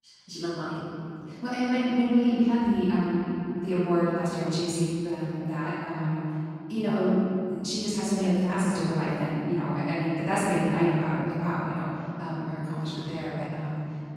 and she loved barbecue. Yeah. Well, and when, when we, we had the um, the award last year when she received um, that. Um, you know she just has so many other facets to her life than you know i, I mean th- that's the big thing i knew about her like wow you know um her accomplishment there but um